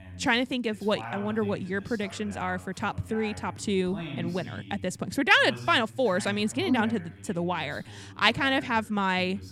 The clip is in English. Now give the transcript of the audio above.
trying to think of what I wonder what your predictions are for top three, top two, and winner at this point. So we're down at final four. So I mean it's getting mm-hmm. down to the to the wire. I kind of have my